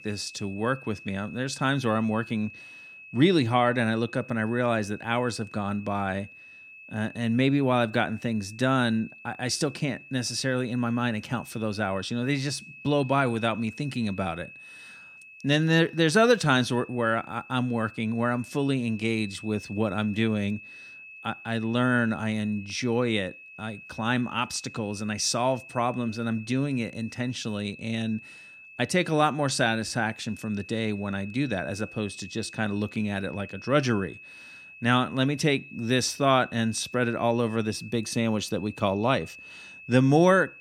this to work with me. I'm, there's times where I'm working really hard, and I look up and I realize that hours have gone by. Uh, and maybe while i've gotten things done I, I still can't necessarily in my mind account for those hours you know they just blow by without me thinking about it and then there there's other times where, where i'm working where i'm fully engaged with what i'm doing I, I learn i enjoy it i climb obstacles and i solve problems and i'm doing it intentionally and i take a lot more satisfaction from the day when i do that as opposed to just kind of looking at it like a drudgery now, let me take this thought and spread it all over this big sandwich that we call life. The more